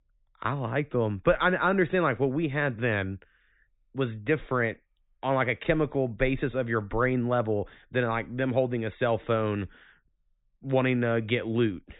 i liked them but i understand like what we had then was different on like a chemical basis of your brain level than like them holding a cell phone wanting to get loot